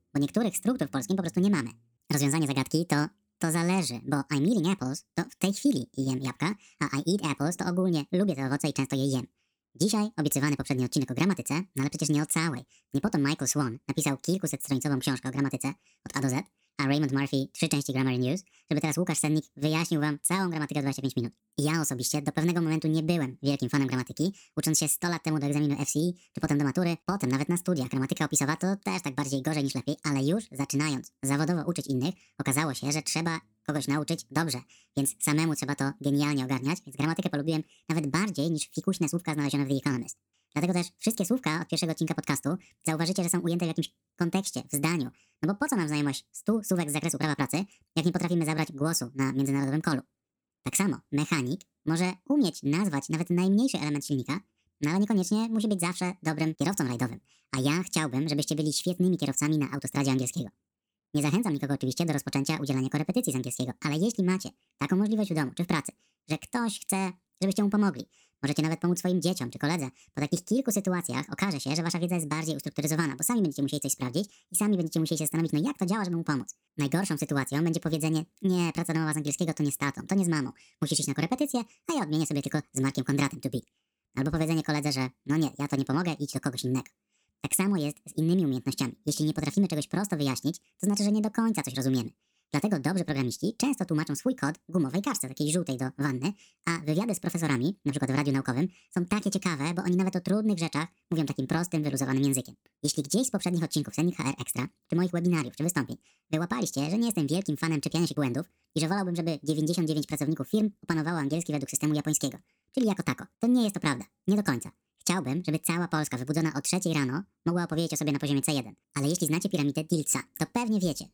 Bo niektórych struktur w polskim po prostu nie mamy. Rozwiązanie zagadki to to zależy, bo I'm eating apples to w tej chwili jem jabłka, a I eat apples to ogólnie lubię te owoce i często je jem. Dzisiaj obiecywany poprzedni odcinek o gramatyce, no ale przecież nie o całej. Nie potem Michael Swan napisał kilkusetstronicową książkę o gramatyce od A do Z, a Raymond Murphy trzy części Grammar News, żeby teraz Łukasz Sennik wyjaśnił Wam całą gramatykę w 25 minut. Ja osobiście do pewnego momentu nie byłem wielkim fanem gramatyki, ucząc się 100 lat temu do egzaminu FCE, czy potem do matury, potem nawet na studiach. Gramatyka opisowa to też tak bardziej gorzej niż lepiej, ale już zaczynając. Zawodowo uczyć innych, okazało się, że trzeba kogoś nauczyć dobrze, więc samemu trzeba to genialnie ogarniać, więc gramatykę polubiłem nawet bardziej niż fikuśne słówka znalezione w The Economist. Dlatego też wszystkie słówka od pierwszego odcinka podcastu zauważycie, że są ujęte w jakimś kontekście, w zdaniu. No bo po co nam znajomość stu słówek z zakresu prawa pracy, jak nie potrafimy zabrać głosu na międzynarodowym kolu? Tak samo mechanik może umieć nazwać nawet najmniejszy element silnika, no ale niekoniecznie musi być zawsze dobrym kierowcą rajdowym. A ja chciałbym, żebyście byli świetnymi kierowcami na autostradzie angielskiego. Nie zachęcam nikogo oczywiście do rozpoczęcia udzielania korepetycji z angielskiego, ale jeśli macie taką możliwość w domu czy w pracy, że ktoś chce, żebyście mu pomogli. Możecie nawet pomóc swoim dzieciom czy koledze. Po takich kilku sytuacjach okaże się, że wasza wiedza jest bardziej ustrukturyzowana, bo sami będziecie musieli coś sprawdzić i sami będziecie musieli się zastanowić, no jak to działa, żeby mu pomóc. Najgorszą sytuacją będzie powiedzenie, nie, praca domowa z angielskiego to nie z tatą, to nie z mamą, musisz iść na korepetycję, a ja odmienię sobie tylko z Markiem Kondratem to be. Albo powiedzenie koledze, że no nie, ja to nie pomogę, idź do kogoś innego. Tak samo jest z innymi umiejętnościami. Jeśli nie potrafimy czegoś prosto wyjaśnić, to znaczy, że nie do końca coś rozumiemy. Dlatego dobrzy programiści często tłumaczą swój kod w gumowej karcie, takiej żółtej do wanny, a wywiady z profesorami, np. w radiu naukowym, są takie ciekawe, bo oni nawet o trudnych rzeczach mówią takim prostym, wyluzowanym językiem. Jeśli gdzieś z poprzednich odcinków Sennik HR Extra, czy moich webinariów, czy wystąpień Wyłapaliście, że nie jestem wielkim fanem czepiania się błędów i że wolałbym, żeby 99 pracowników firm opanowało angielski według systemu japońskiego, czyli jako tako. To nie jest to prawda. Nie do końca. Chciałbym, żeby cała Polska wybudzona o trzeciej rano mogła opowiedzieć o sobie na poziomie C1. Ale jeśli znacie piramidę Dilsa, to pewnie wiecie,